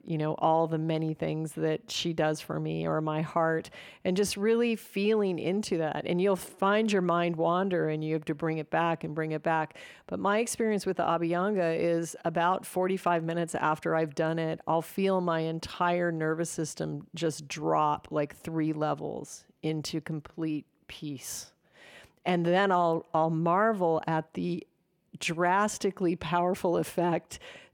you know, all the many things that she does for me, or my heart, and just really feeling into that. And you'll find your mind wander and you have to bring it back and bring it back. But my experience with the Abhyanga is about 45 minutes after I've done it, I'll feel my entire nervous system just drop like three levels into complete peace. And then I'll I'll marvel at the drastically powerful effect